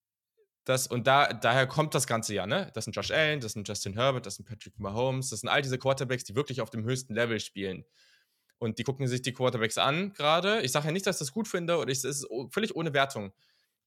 das, und da, daher kommt das ganze Jahr, ne? Das sind Josh Allen, das sind Justin Herbert, das sind Patrick Mahomes, das sind all diese Quarterbacks, die wirklich auf dem höchsten Level spielen. Und die gucken sich die Quarterbacks an gerade. Ich sage ja nicht, dass ich das gut finde, oder es ist völlig ohne Wertung.